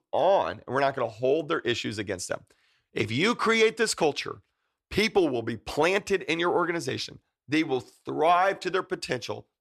on. And we're not going to hold their issues against them. If you create this culture, people will be planted in your organization. They will thrive to their potential